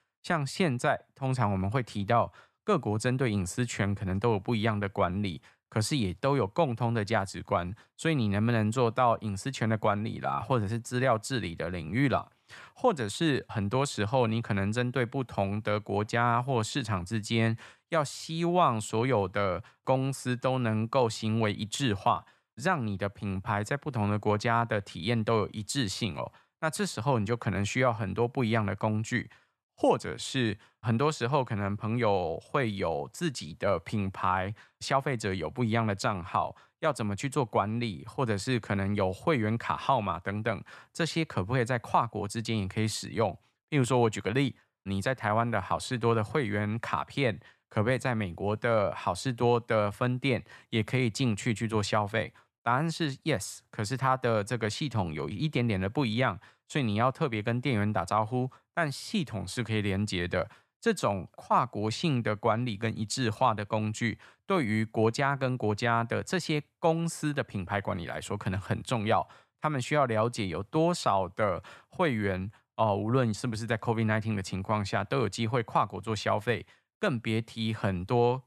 像现在，通常我们会提到各国针对隐私权可能都有不一样的管理，可是也都有共通的价值观。所以你能不能做到隐私权的管理啦，或者是资料治理的领域啦？或者是很多时候你可能针对不同的国家或市场之间，要希望所有的公司都能够行为一致化，让你的品牌在不同的国家的体验都有一致性哦、喔。那这时候你就可能需要很多不一样的工具。或者是很多时候，可能朋友会有自己的品牌，消费者有不一样的账号，要怎么去做管理？或者是可能有会员卡号码等等，这些可不可以在跨国之间也可以使用？比如说，我举个例，你在台湾的好事多的会员卡片，可不可以在美国的好事多的分店也可以进去去做消费？答案是 yes，可是它的这个系统有一点点的不一样，所以你要特别跟店员打招呼。但系统是可以连接的，这种跨国性的管理跟一致化的工具，对于国家跟国家的这些公司的品牌管理来说，可能很重要。他们需要了解有多少的会员哦、呃，无论是不是在 COVID-19 的情况下，都有机会跨国做消费。更别提很多